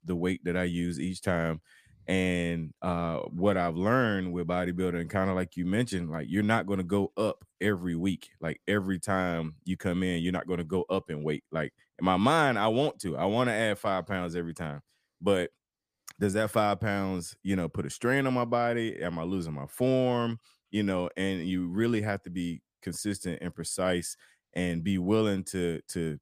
the weight that I use each time. And uh, what I've learned with bodybuilding, kind of like you mentioned, like you're not going to go up every week. Like every time you come in, you're not going to go up in weight. Like in my mind, I want to, I want to add five pounds every time. But does that five pounds, you know, put a strain on my body? Am I losing my form? You know, and you really have to be consistent and precise, and be willing to to